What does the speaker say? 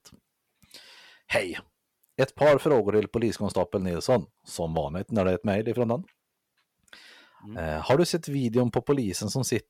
Hej! Ett par frågor till poliskonstapel Nilsson. Som vanligt när det är ett mejl ifrån den. Mm. Eh, har du sett videon på polisen som